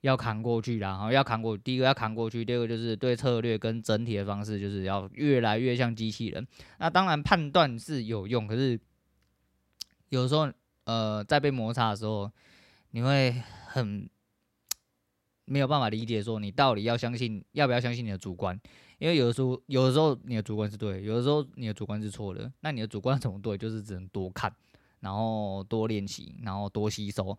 要扛过去啦，然后要扛过第一个要扛过去，第二个就是对策略跟整体的方式，就是要越来越像机器人。那当然判断是有用，可是有时候呃在被摩擦的时候，你会很。没有办法理解，说你到底要相信，要不要相信你的主观？因为有的时候，有的时候你的主观是对，有的时候你的主观是错的。那你的主观怎么对，就是只能多看，然后多练习，然后多吸收